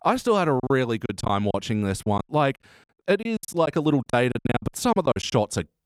i still had a really good time watching this one like it is like a little dated now but some of those shots are